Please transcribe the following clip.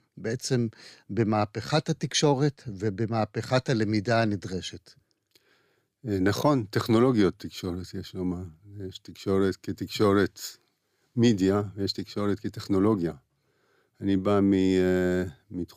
בעצם במהפכת התקשורת ובמהפכת הלמידה הנדרשת. נכון, טכנולוגיות תקשורת יש שם, לא יש תקשורת כתקשורת. מידיה, ויש תקשורת כטכנולוגיה. אני בא מ, uh,